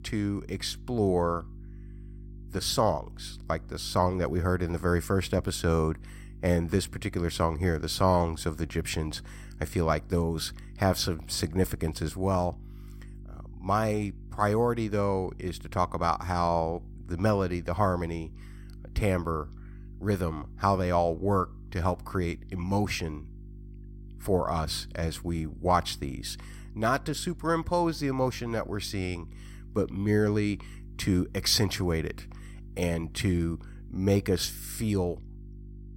to explore the songs like the song that we heard in the very first episode and this particular song here the songs of the egyptians i feel like those have some significance as well uh, my priority though is to talk about how the melody the harmony the timbre Rhythm, how they all work to help create emotion for us as we watch these. Not to superimpose the emotion that we're seeing, but merely to accentuate it and to make us feel